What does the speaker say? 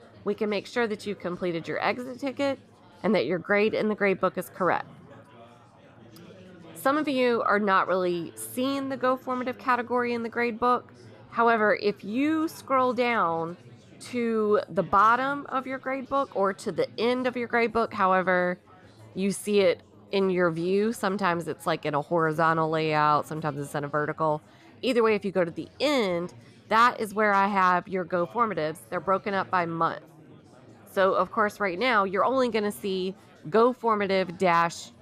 we can make sure that you've completed your exit ticket and that your grade in the gradebook is correct. Some of you are not really seeing the Go Formative category in the gradebook. However, if you scroll down to the bottom of your gradebook or to the end of your gradebook, however, you see it. In your view, sometimes it's like in a horizontal layout, sometimes it's in a vertical. Either way, if you go to the end, that is where I have your go formatives. They're broken up by month. So, of course, right now you're only going to see go formative dash